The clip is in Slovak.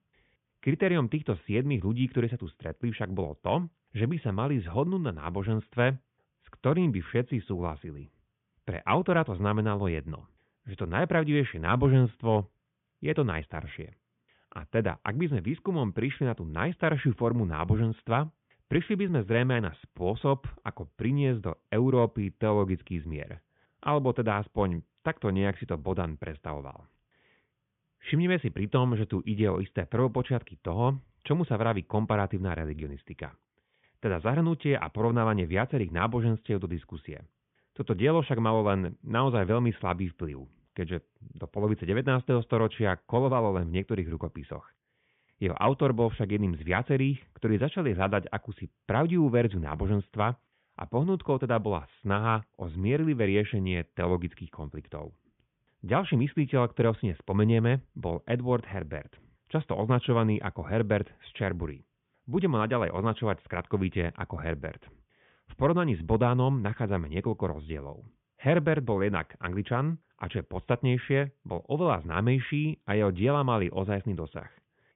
Kritériom týchto siedmých ľudí, ktorí sa tu stretli, však bolo to, že by sa mali zhodnúť na náboženstve, s ktorým by všetci súhlasili. Pre autora to znamenalo jedno, že to najpravdivejšie náboženstvo je to najstaršie. A teda, ak by sme výskumom prišli na tú najstaršiu formu náboženstva, prišli by sme zrejme aj na spôsob, ako priniesť do Európy teologický zmier. Alebo teda aspoň takto nejak si to Bodan predstavoval. Všimnime si pri tom, že tu ide o isté prvopočiatky toho, čomu sa vraví komparatívna religionistika. Teda zahrnutie a porovnávanie viacerých náboženstiev do diskusie. Toto dielo však malo len naozaj veľmi slabý vplyv, keďže do polovice 19. storočia kolovalo len v niektorých rukopisoch. Jeho autor bol však jedným z viacerých, ktorí začali hľadať akúsi pravdivú verziu náboženstva, a pohnutkou teda bola snaha o zmierlivé riešenie teologických konfliktov. Ďalší mysliteľ, ktorého si nespomenieme, bol Edward Herbert, často označovaný ako Herbert z Cherbury. Budeme naďalej označovať skratkovite ako Herbert. V porovnaní s Bodánom nachádzame niekoľko rozdielov. Herbert bol jednak angličan a čo je podstatnejšie, bol oveľa známejší a jeho diela mali ozajstný dosah.